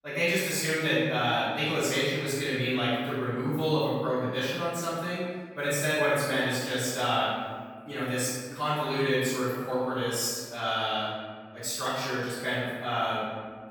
like they just assumed that uh, legalization was going to mean like the removal of a prohibition on something. But instead, what it's meant is just. Uh, you know this convoluted sort of corporatist uh like structure just kind of uh